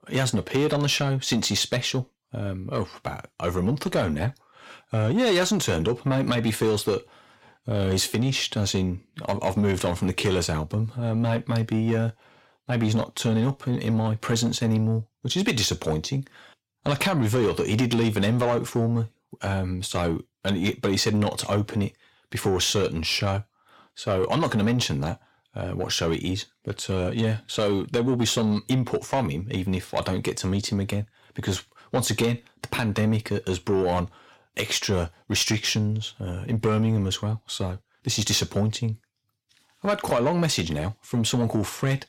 He hasn't appeared on the show since his special, um, oh, about over a month ago now. Uh, yeah, he hasn't turned up. Maybe feels that. Uh, he's finished, as in I've moved on from the Killers album. Uh, maybe, uh, maybe he's not turning up in, in my presence anymore, which is a bit disappointing. And I can reveal that he did leave an envelope for me, um, So, and he, but he said not to open it before a certain show. So I'm not going to mention that, uh, what show it is. But uh, yeah, so there will be some input from him, even if I don't get to meet him again. Because once again, the pandemic has brought on. Extra restrictions uh, in Birmingham as well. So, this is disappointing. I've had quite a long message now from someone called Fred,